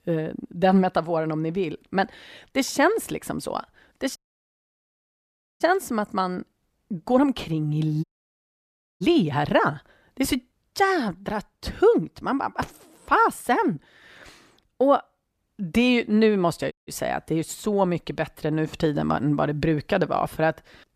den metaforen om ni vill. Men det känns liksom så. Det känns som att man går omkring i lera. Det är så jävla tungt. Man bara, vad Och det är ju, nu måste jag ju säga att det är så mycket bättre nu för tiden, än vad det brukade vara, för att